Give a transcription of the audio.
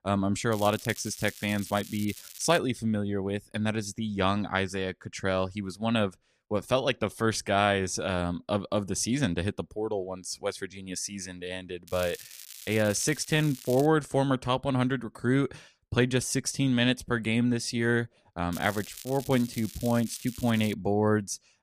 um, i'm sure a lot of texas tech fans might be slightly familiar with and that is the young isaiah cottrell he was one of what felt like the first guys um, of, of the season to hit the portal once west virginia season ended but a 610 uh, forward former top 100 recruit played just 16 minutes per game this year um, averaged 4.2 points 2.8 boards